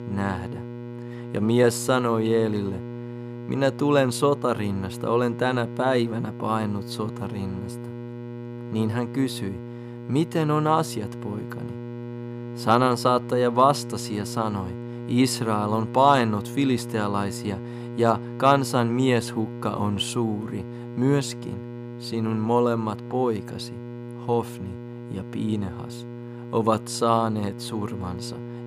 nähdä. Ja mies sanoi Eelille, minä tulen sotarinnasta, olen tänä päivänä paennut sotarinnasta. Niin hän kysyi, miten on asiat poikani? Sanan saattaja vastasi ja sanoi, Israel on paennut filistealaisia ja kansan mieshukka on suuri, myöskin sinun molemmat poikasi, Hofni ja Pinehas ovat saaneet surmansa,